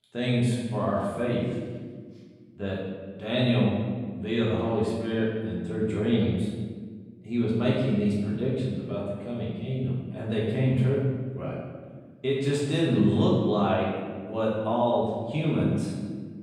things for our faith. That Daniel, via the Holy Spirit and through dreams. He was making these predictions about the coming kingdom and they came true. Right. It just didn't look like what all humans,